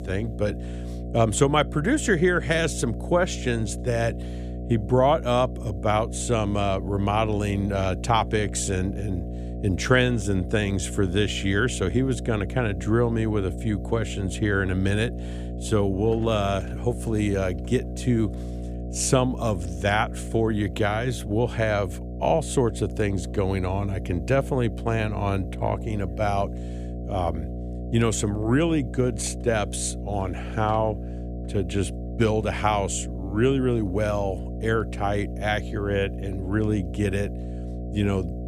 But um, so, my producer here has some questions that he brought up about some uh, remodeling uh, topics and and and trends and things for this year. So he was going to kind of drill me with a few questions here in a minute. So we'll uh, hopefully uh, get to some of that for you guys. We'll have. All sorts of things going on. I can definitely plan on talking about, um, you know, some really good steps on how to just build a house really, really well, airtight, accurate, and really get it, you know,